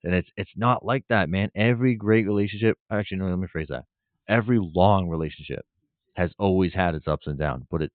and it's it's not like that man every great relationship actually no, let me phrase that every long relationship has always had its ups and downs. But it,